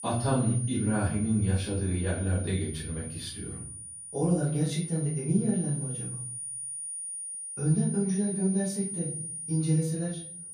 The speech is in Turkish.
atam İbrahim'in yaşadığı yerlerde geçirmek istiyorum. Oralar gerçekten de emin yerler mi acaba? Önden öncüler göndersek de inceleseler